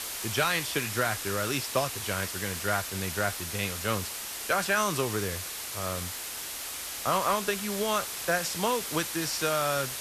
the Giants should have drafted, or at least thought the Giants were going to draft, and they drafted Daniel Jones. Josh Allen's over there. Um, I, don't, I don't think you want that smoke with this.